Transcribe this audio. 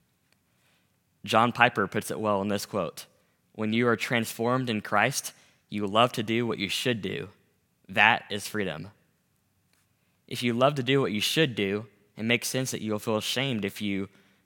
John Piper puts it well in this quote When you are transformed in Christ, you love to do what you should do. That is freedom. If you love to do what you should do, it makes sense that you'll feel ashamed if you